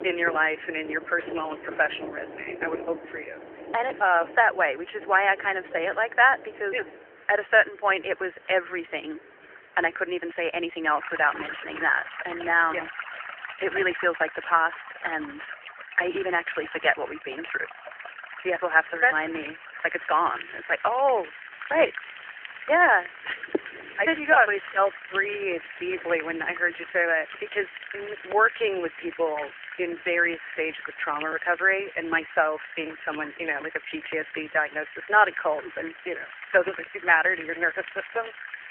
in your life and in your personal and professional resume. I would hope for you, and it feels uh, that way, which is why I kind of say it like that because yeah. at a certain point it was everything, and I couldn't even say anything else without mentioning that. And now yeah. it really feels like the past, and I even actually forget what we've been through. Yeah, people have to That's- remind me like it's gone. It's like, oh, right yeah i Where'd just got myself breathe deeply when i heard you say that because working with people in various stages of trauma recovery and myself being someone you know with a ptsd diagnosis not a cult mm-hmm. but you know doesn't really matter to your nervous system